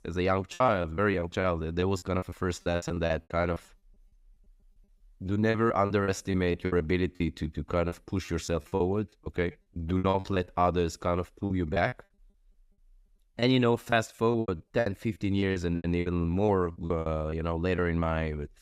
as a young child, very young child, there was kind of a first lesson that kind of, do never underestimate your ability to, to kind of push yourself forward. Okay. Do not let others kind of pull you back. And you know, fast forward 10, 15 years and, and even more, uh, you know, later in my